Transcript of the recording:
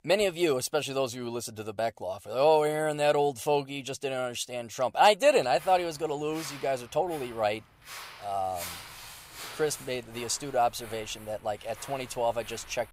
many of you, especially those of you who listen to the back law like, oh, Aaron, that old fogey just didn't understand Trump. And I didn't. I thought he was gonna lose. You guys are totally right. Um Chris made the astute observation that, like at 2012, I just